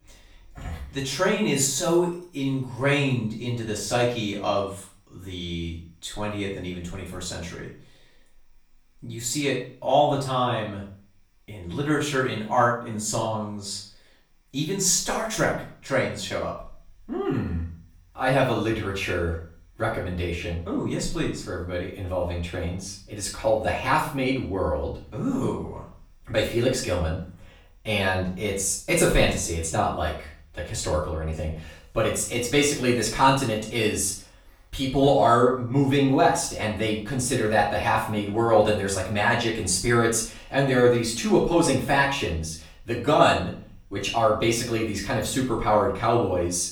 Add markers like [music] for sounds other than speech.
[laughs] the train is so ingrained into the psyche of the 20th and even 21st century. You see it all the time in literature, in art, in songs even star trek trains show up hmm i have a literature recommendation oh yes please for everybody involving trains it is called the half-made world Ooh. by felix gilman and it's it's a fantasy it's not like like historical or anything but it's it's basically this continent is people are moving west and they consider that the half-made world and there's like magic and spirits and there are these two opposing factions the gun which are basically these kind of super powered cowboys